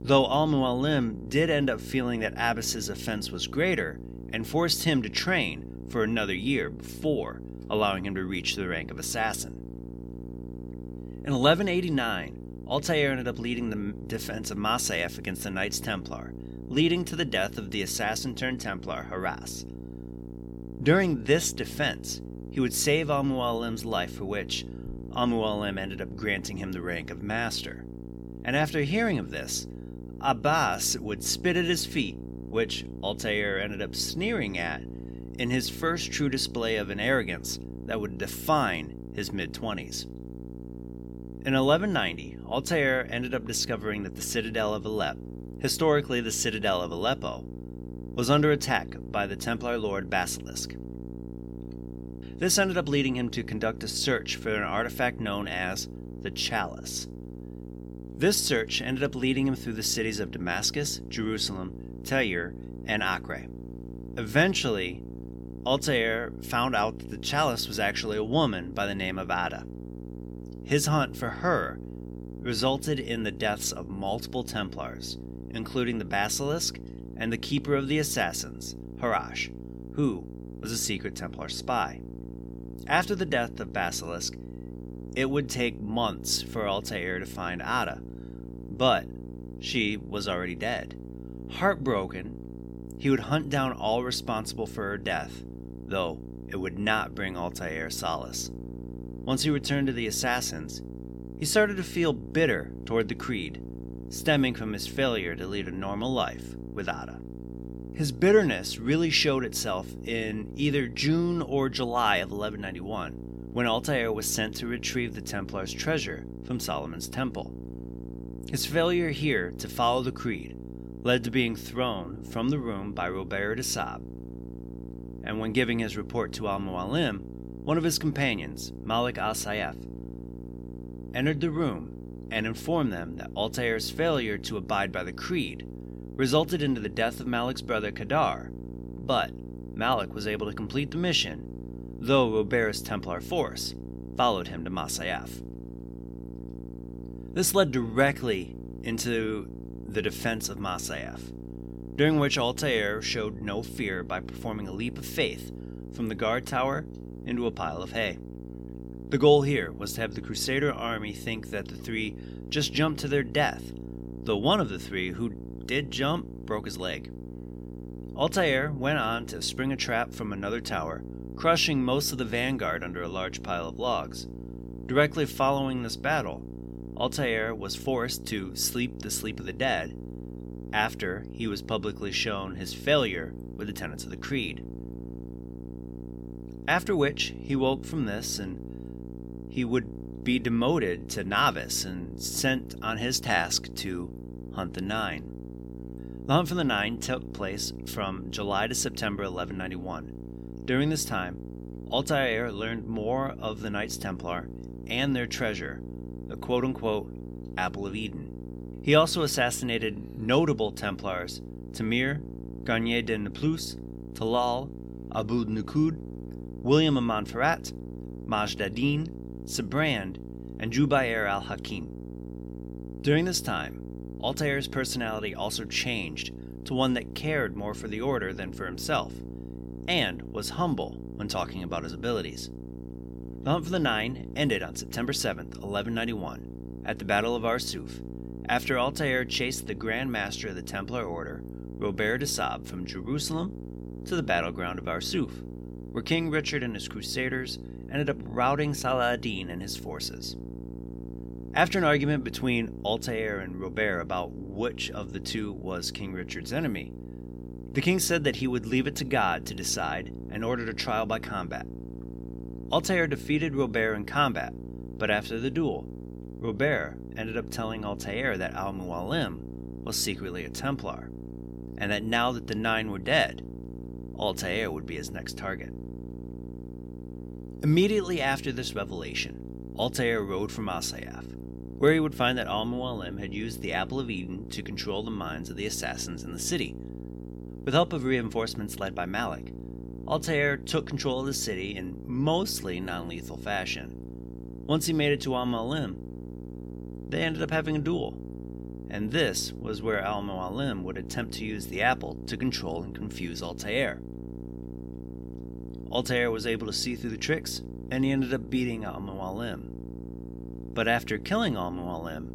though Al-Mualim did end up feeling that Abbas's offense was greater and forced him to train for another year before allowing him to reach the rank of assassin. In 1189, Altair ended up leading the defense of Masayef against the Knights Templar, leading to the death of the assassin-turned-Templar, Haras. During this defense, he would save Alim's life, for which Amualim ended up granting him the rank of master. And after hearing of this, Abbas would spit at his feet, which Altair ended up sneering at in his first true display of an arrogance that would define his mid 20s. In 1190, Altair ended up discovering that the Citadel of Aleppo, historically the Citadel of Aleppo, was under attack by the Templar lord Basilisk. This ended up leading him to conduct a search for an artifact known as the chalice. This search ended up leading him through the cities of Damascus, Jerusalem, Tayer and Acre Eventually Altair found out that the chalice was actually a woman by the name of Ada His hunt for her resulted in the deaths of multiple templars including the Basilisk and the keeper of the assassins Harash who was a secret templar spy After the death of Basilisk it would take months for Altair to find Ada but she was already dead Heartbroken, he would hunt down all responsible for her death, though it would not bring Altair solace. Once he returned to the Assassins, he started to feel bitter toward the Creed, stemming from his failure to lead a normal life with Ada. His bitterness really showed itself in either June or July of 1191, when Altair was sent to retrieve the Templar's treasure from Solomon's Temple. His failure here to follow the Creed led to being thrown from the room by Robert Asab. And when giving his report to Al-Mualim, one of his companions, Malik Sayf, entered the room and informed them that Altair's failure to abide by the creed resulted into the death of Malik's brother Qadar, but Malik was able to complete the mission, though Robert's Templar force followed him to Masayef. This led directly into... The defense of Masaaf, during which Altair showed no fear by performing a leap of faith from the guard tower into a pile of hay. The goal here was to have the crusader army think that the three just jumped to their death, though one of the three who did jump broke his leg. Altair went on to spring a trap from another tower, crushing most of the vanguard under a large pile of logs. Directly following this battle, Altair was forced to sleep the sleep of the dead after he was publicly shown his failure with the tenets of the Creed. After which, he woke from this and he would be demoted to novice and sent on his task to hunt the Nine. The hunt for the Nine took place from July to September 1191. During this time, Altair learned more of the Knights Templar and their treasure. The quote unquote, Apple of Eden. He also assassinated notable Templars, Tamir, Garnier de Neplus, Talal, Abu Nukud, William of Montferrat, Majdadin, Sabrand, and Jubayr al Hakim. During this time, Altair's personality also changed to one that cared more for the order than for himself and was humble when talking about his abilities. The hunt for the Nine ended on September 7, 1191, at the Battle of Arsuf, after Altair chased the Grand Master of the Templar Order, Robert de Sab from Jerusalem to the battleground of Arsuf, where King Richard and his Crusaders ended up routing Saladin and his forces. After an argument between Altair and Robert about which of the two was King Richard's enemy, the king said that he would leave it to God to decide and ordered a trial by combat. Altair defeated Robert in combat, but after the duel, Robert ended up telling Altair that Al Mualim was secretly a Templar, and that now that the Nine were dead, Altair would be his next target. Immediately after this revelation, Altair rode from Asayaf, where he would find that Al Mualim had used the Apple of Eden to control the minds of the assassins in the city. With help of reinforcements led by Malik, Altaïr took control of the city in mostly non-lethal fashion. Once he made it to Al-Muallim, they ended up having a duel. And this was where Al-Muallim would attempt to use the apple to control and confuse Altaïr. Altaïr was able to see through the tricks, and he ended up beating Al-Muallim. But after killing Al-Muallim,